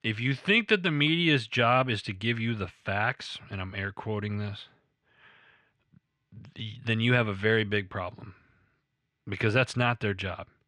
If you think that the media's job is to give you the facts, and I'm air quoting this, then you have a very big problem because that's not their job.